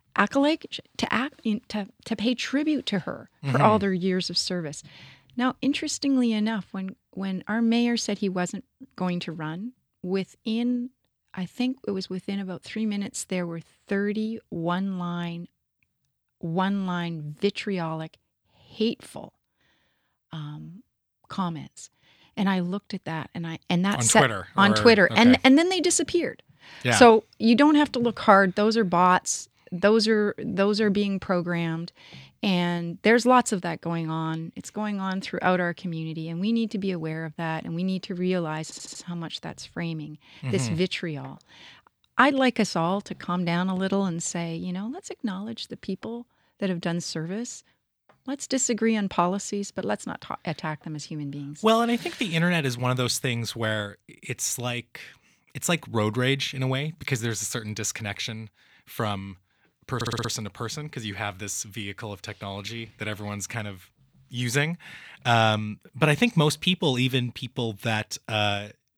accolade to, to to pay tribute to her for mm-hmm. all their years of service. now, interestingly enough, when, when our mayor said he wasn't going to run, within, i think it was within about three minutes there were 31 line, one line vitriolic, hateful. Um, comments and i looked at that and i and that's on, on twitter and okay. and then they disappeared yeah. so you don't have to look hard those are bots those are those are being programmed and there's lots of that going on it's going on throughout our community and we need to be aware of that and we need to realize how much that's framing this mm-hmm. vitriol i'd like us all to calm down a little and say you know let's acknowledge the people that have done service let's disagree on policies but let's not talk, attack them as human beings well and i think the internet is one of those things where it's like it's like road rage in a way because there's a certain disconnection from person to person because you have this vehicle of technology that everyone's kind of using um, but i think most people even people that uh,